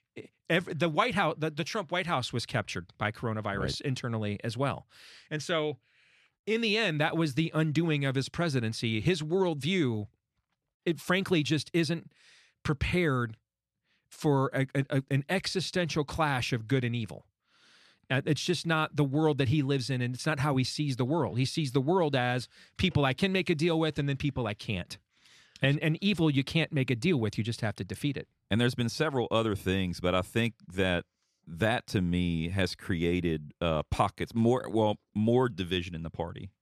Every, the White House, the, the Trump White House was captured by coronavirus right. internally as well. And so, in the end, that was the undoing of his presidency. His worldview, it frankly just isn't prepared for a, a, an existential clash of good and evil. It's just not the world that he lives in and it's not how he sees the world. He sees the world as people I can make a deal with and then people I can't and an evil you can't make a deal with you just have to defeat it and there's been several other things but i think that that to me has created uh, pockets more well more division in the party